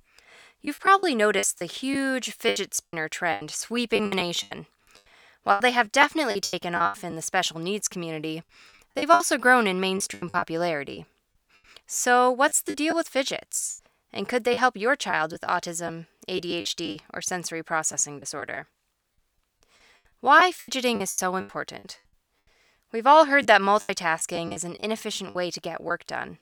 You've probably noticed the huge fidget spinner trend sweeping the nation. While they have definitely taken off in the special needs community, They've also grown in mainstream popularity. So, what's the deal with fidgets, and could they help your child with autism, ADHD, or sensory processing disorder? Why fidgeting is so important? We've all heard that multitasking is an inefficient way to get work done.